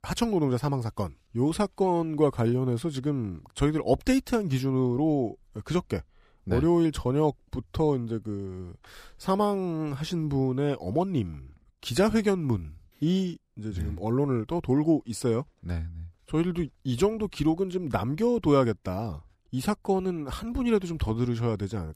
하청 노동자 사망 사건, 요 사건과 관련해서 지금 저희들 업데이트한 기준으로 그저께 네. 월요일 저녁부터 이제 그 사망하신 분의 어머님 기자회견문. 이 이제 지금 네. 언론을 또 돌고 있어요. 네. 네. 저희들도 이 정도 기록은 좀 남겨둬야겠다. 이 사건은 한 분이라도 좀더 들으셔야 되지